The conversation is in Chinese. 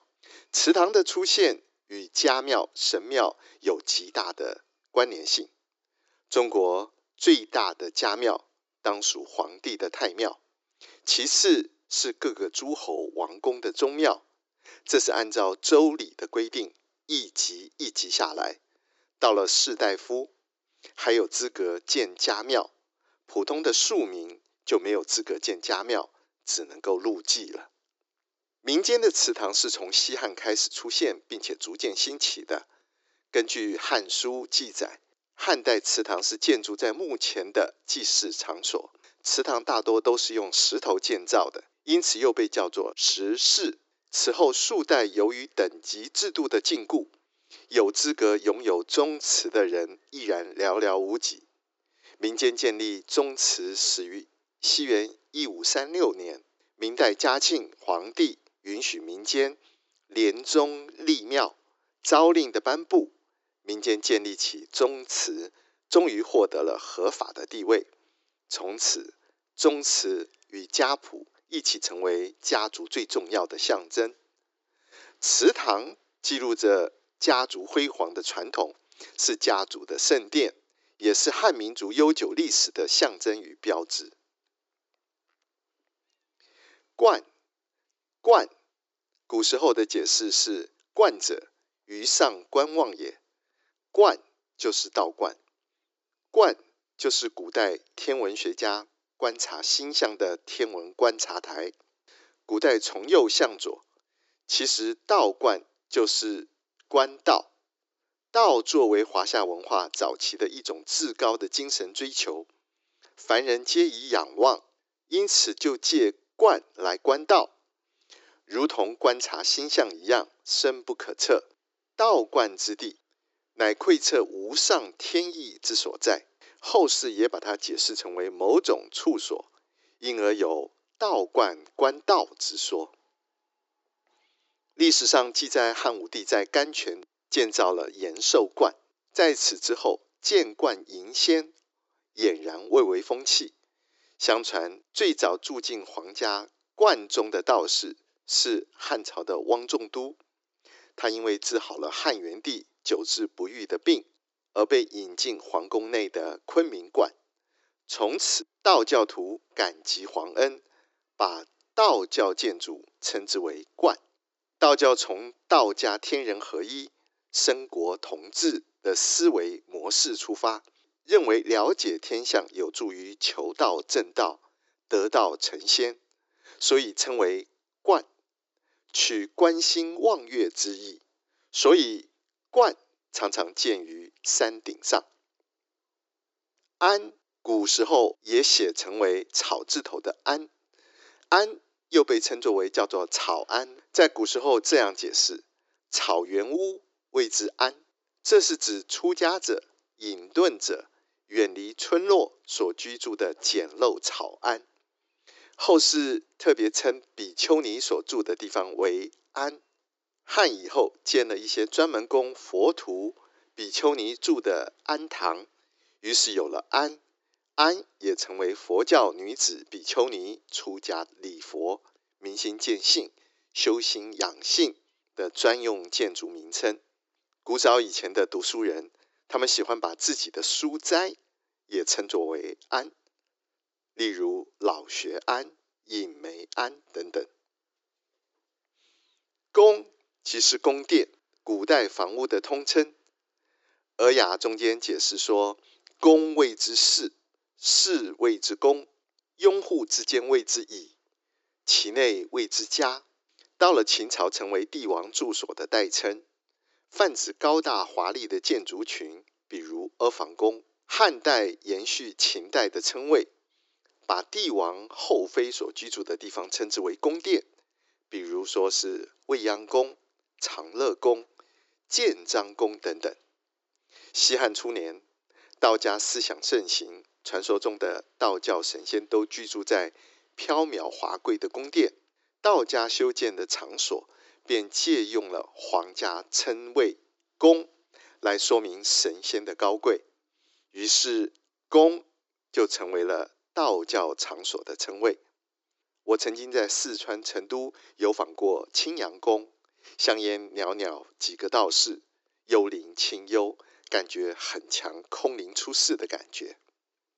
。祠堂的出现与家庙、神庙有极大的关联性。中国最大的家庙当属皇帝的太庙。其次是各个诸侯王公的宗庙，这是按照周礼的规定，一级一级下来。到了士大夫，还有资格建家庙；普通的庶民就没有资格建家庙，只能够入祭了。民间的祠堂是从西汉开始出现，并且逐渐兴起的。根据汉书记载，汉代祠堂是建筑在目前的祭祀场所。祠堂大多都是用石头建造的，因此又被叫做石室。此后数代，由于等级制度的禁锢，有资格拥有宗祠的人依然寥寥无几。民间建立宗祠始于西元一五三六年，明代嘉庆皇帝允许民间联宗立庙，诏令的颁布，民间建立起宗祠，终于获得了合法的地位。从此。宗祠与家谱一起成为家族最重要的象征。祠堂记录着家族辉煌的传统，是家族的圣殿，也是汉民族悠久历史的象征与标志。观观，古时候的解释是“观者于上观望也”，观就是道观，观就是古代天文学家。观察星象的天文观察台，古代从右向左，其实道观就是观道。道作为华夏文化早期的一种至高的精神追求，凡人皆以仰望，因此就借观来观道，如同观察星象一样，深不可测。道观之地，乃窥测无上天意之所在。后世也把它解释成为某种处所，因而有道观、观道之说。历史上记载，汉武帝在甘泉建造了延寿观，在此之后，建观迎仙，俨然蔚为风气。相传，最早住进皇家观中的道士是汉朝的汪仲都，他因为治好了汉元帝久治不愈的病。而被引进皇宫内的昆明观，从此道教徒感激皇恩，把道教建筑称之为观。道教从道家天人合一、生国同治的思维模式出发，认为了解天象有助于求道正道，得道成仙，所以称为观，取观星望月之意。所以观。常常建于山顶上，安，古时候也写成为草字头的安安，又被称作为叫做草安，在古时候这样解释：草原屋谓之安。这是指出家者、隐遁者远离村落所居住的简陋草庵。后世特别称比丘尼所住的地方为安。汉以后建了一些专门供佛徒比丘尼住的庵堂，于是有了安“庵”，“庵”也成为佛教女子比丘尼出家礼佛、明心见性、修心养性的专用建筑名称。古早以前的读书人，他们喜欢把自己的书斋也称作为“庵”，例如老学庵、隐梅庵等等，公。其是宫殿，古代房屋的通称。《尔雅》中间解释说：“宫谓之室，室谓之宫，拥护之间谓之邑，其内谓之家。”到了秦朝，成为帝王住所的代称，泛指高大华丽的建筑群，比如阿房宫。汉代延续秦代的称谓，把帝王后妃所居住的地方称之为宫殿，比如说是未央宫。长乐宫、建章宫等等。西汉初年，道家思想盛行，传说中的道教神仙都居住在飘渺华贵的宫殿。道家修建的场所便借用了皇家称谓“宫”来说明神仙的高贵，于是“宫”就成为了道教场所的称谓。我曾经在四川成都游访过青羊宫。香烟袅袅，几个道士，幽灵清幽，感觉很强，空灵出世的感觉